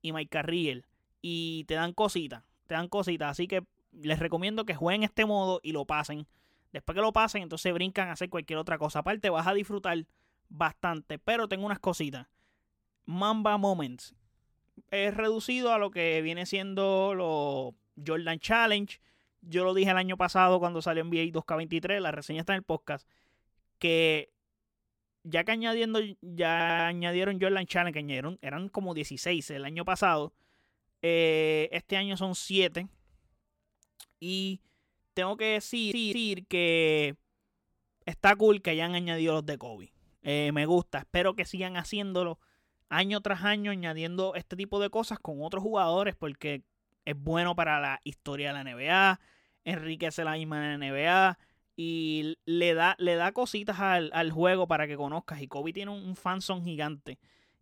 y My Carriel. Y te dan cositas. Te dan cositas. Así que les recomiendo que jueguen este modo y lo pasen. Después que lo pasen, entonces brincan a hacer cualquier otra cosa. Aparte, vas a disfrutar bastante. Pero tengo unas cositas. Mamba Moments. Es reducido a lo que viene siendo lo Jordan Challenge. Yo lo dije el año pasado cuando salió en va 2K23. La reseña está en el podcast. Que... Ya que añadiendo. Ya añadieron Jordan Channel, que añadieron. Eran como 16 el año pasado. Eh, este año son 7. Y tengo que decir que. Está cool que hayan añadido los de Kobe. Eh, me gusta. Espero que sigan haciéndolo. año tras año. Añadiendo este tipo de cosas. con otros jugadores. Porque es bueno para la historia de la NBA. enriquece la misma de la NBA. Y le da, le da cositas al, al juego para que conozcas. Y Kobe tiene un, un son gigante.